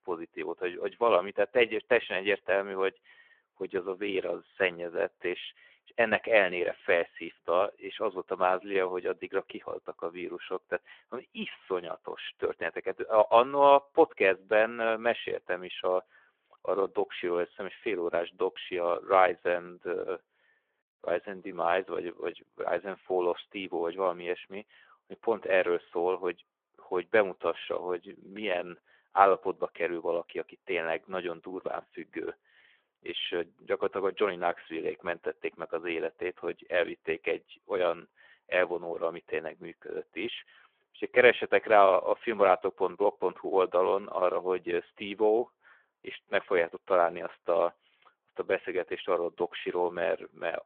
pozitív volt, hogy valami, tehát egy, teljesen egyértelmű, hogy, hogy, az a vér az szennyezett, és, és, ennek elnére felszívta, és az volt a mázlia, hogy addigra kihaltak a vírusok, tehát ami iszonyatos történeteket. Anno a podcastben meséltem is a, arról a doksiról, hiszem, egy félórás doksi a Rise and uh, Rise and Demise, vagy, vagy Rise and Fall of steve vagy valami ilyesmi, ami pont erről szól, hogy, hogy bemutassa, hogy milyen állapotba kerül valaki, aki tényleg nagyon durván függő. És gyakorlatilag a Johnny knoxville mentették meg az életét, hogy elvitték egy olyan elvonóra, ami tényleg működött is. És hogy keresetek rá a filmbarátok.blog.hu oldalon arra, hogy steve és meg fogjátok találni azt a a beszélgetést arról a doksiról, mert, mert,